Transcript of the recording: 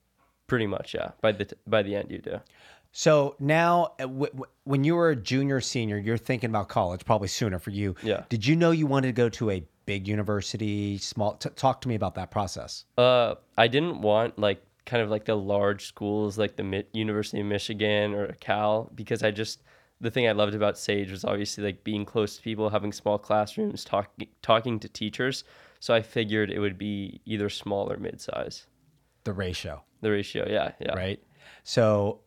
pretty much. Yeah. By the t- by the end, you do. So now, w- w- when you were a junior senior, you're thinking about college, probably sooner for you. Yeah. Did you know you wanted to go to a big university? Small. T- talk to me about that process. Uh, I didn't want like. Kind of like the large schools like the Mid- University of Michigan or Cal, because I just, the thing I loved about Sage was obviously like being close to people, having small classrooms, talking talking to teachers. So I figured it would be either small or mid-size. The ratio. The ratio, yeah, yeah. Right? So